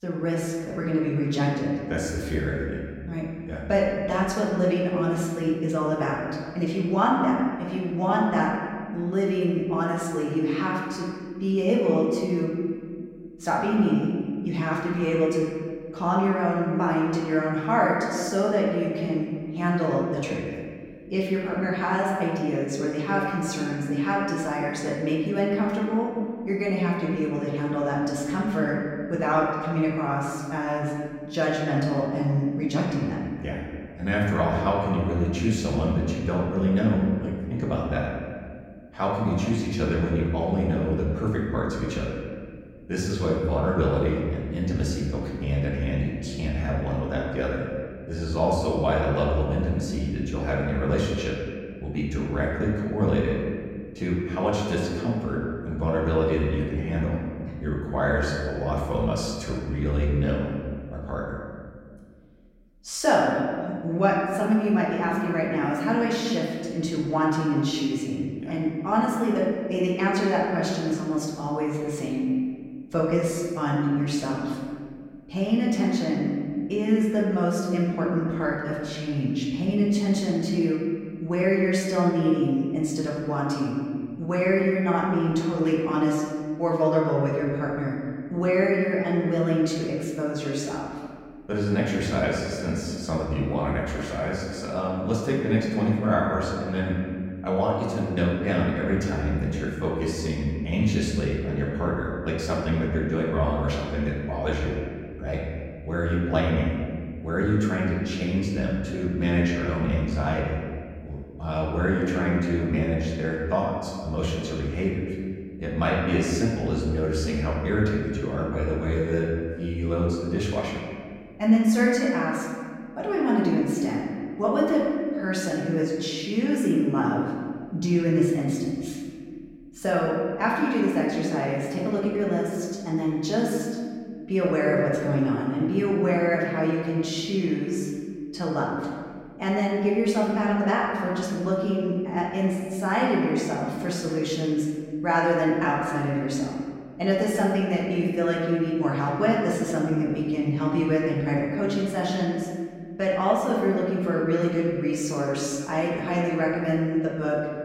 risk that we're going to be rejected. That's the fear, I think. Right? Yeah. But that's what living honestly is all about. And if you want that, if you want that living honestly, you have to be able to stop being needy. You have to be able to calm your own mind and your own heart so that you can handle the truth. If your partner has ideas or they have concerns, they have desires that make you uncomfortable, you're going to have to be able to handle that discomfort without coming across as judgmental and rejecting them. Yeah. And after all, how can you really choose someone that you don't really know? Like, think about that. How can you choose each other when you only know the perfect parts of each other? This is why vulnerability and intimacy go hand in hand. You can't have one without the other. This is also why the level of intimacy that you'll have in your relationship will be directly correlated to how much discomfort and vulnerability that you can handle. Yeah. It requires a lot from us to really know our partner. So, what some of you might be asking right now is, "How do I shift into wanting and choosing?" Yeah. And honestly, the the answer to that question is almost always the same: focus on yourself, paying attention. Is the most important part of change, paying attention to where you're still needing instead of wanting, where you're not being totally honest or vulnerable with your partner, where you're unwilling to expose yourself. But as an exercise, since some of you want an exercise, so, um, let's take the next 24 hours. And then I want you to note down every time that you're focusing anxiously on your partner, like something that they're doing wrong or something that bothers you, right? Where are you blaming? Where are you trying to change them to manage your own anxiety? Uh, where are you trying to manage their thoughts, emotions, or behaviors? It might be as simple as noticing how irritated you are by the way that he loads the dishwasher. And then start to ask, what do I want to do instead? What would the person who is choosing love do in this instance? So after you do this exercise, take a look at your list and then just. Be aware of what's going on and be aware of how you can choose to love. And then give yourself a pat on the back for just looking at inside of yourself for solutions rather than outside of yourself. And if this is something that you feel like you need more help with, this is something that we can help you with in private coaching sessions. But also if you're looking for a really good resource, I'd highly recommend the book